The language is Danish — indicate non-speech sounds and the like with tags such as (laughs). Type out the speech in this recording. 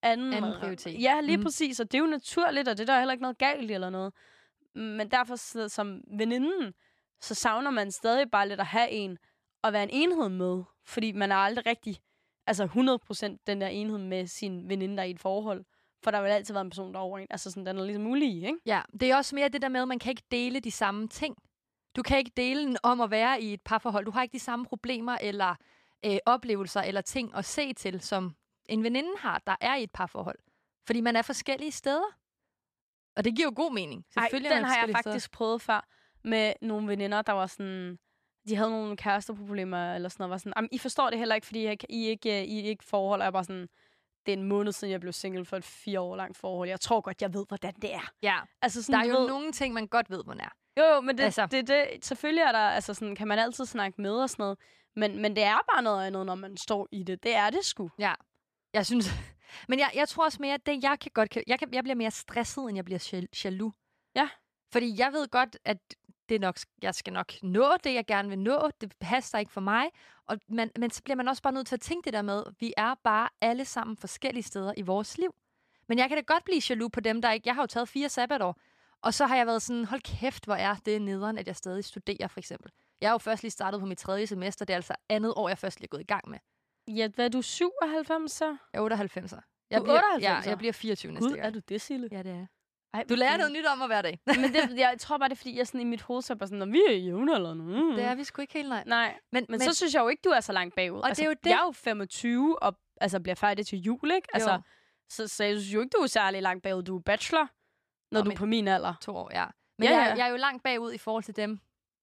anden. Anden prioritet. Og, ja, lige mm-hmm. præcis. Og det er jo naturligt, og det er da heller ikke noget galt eller noget. Men derfor, som veninde, så savner man stadig bare lidt at have en, og være en enhed med. Fordi man er aldrig rigtig, altså 100% den der enhed med sin veninde, der er i et forhold. For der vil altid være en person, der er over en. Altså sådan, den er ligesom mulig, ikke? Ja, det er også mere det der med, at man kan ikke dele de samme ting. Du kan ikke dele den om at være i et parforhold. Du har ikke de samme problemer eller øh, oplevelser eller ting at se til, som en veninde har, der er i et parforhold. Fordi man er forskellige steder. Og det giver jo god mening. Selvfølgelig Ej, den, den har jeg faktisk steder. prøvet før med nogle veninder, der var sådan de havde nogle problemer eller sådan noget, var sådan, I forstår det heller ikke, fordi I, I ikke, I ikke forholder, jer bare sådan, det er en måned siden, jeg blev single for et fire år langt forhold. Jeg tror godt, jeg ved, hvordan det er. Ja, altså, sådan, der er jo ved... nogle ting, man godt ved, hvordan det er. Jo, jo men det, altså... det, det, det, selvfølgelig er der, altså sådan, kan man altid snakke med og sådan noget, men, men det er bare noget andet, når man står i det. Det er det sgu. Ja, jeg synes... (laughs) men jeg, jeg tror også mere, at det, jeg, kan godt, jeg, kan, jeg bliver mere stresset, end jeg bliver jaloux. Ja. Fordi jeg ved godt, at det er nok, jeg skal nok nå det, jeg gerne vil nå, det passer ikke for mig. Og man, men så bliver man også bare nødt til at tænke det der med, vi er bare alle sammen forskellige steder i vores liv. Men jeg kan da godt blive jaloux på dem, der ikke... Jeg har jo taget fire sabbatår, og så har jeg været sådan, hold kæft, hvor er det nederen, at jeg stadig studerer, for eksempel. Jeg har jo først lige startet på mit tredje semester, det er altså andet år, jeg først lige er gået i gang med. Ja, hvad er du, 97'er? Ja, jeg 98. er 98'er. Jeg, ja, jeg bliver 24 næste Gud, er du det, Sille? Ja, det er ej, du lærer noget m- nyt om at være det. (laughs) men det. Jeg tror bare, det er fordi, jeg jeg i mit hoved bare er sådan, at vi er jævne eller noget. Det er vi sgu ikke helt, nej. Nej, men, men, men så synes jeg jo ikke, du er så langt bagud. Og altså, det er jo det. Jeg er jo 25 og altså, bliver færdig til jul, ikke? Altså, så, så, så jeg synes jo ikke, du er særlig langt bagud. Du er bachelor, Nå, når men, du er på min alder. To år, ja. Men ja, jeg, ja. jeg er jo langt bagud i forhold til dem.